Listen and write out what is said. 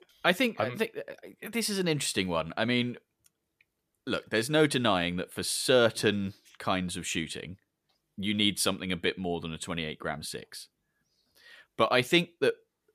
I, think, um, I think this is an interesting one. I mean, look, there's no denying that for certain kinds of shooting, you need something a bit more than a 28 gram six. But I think that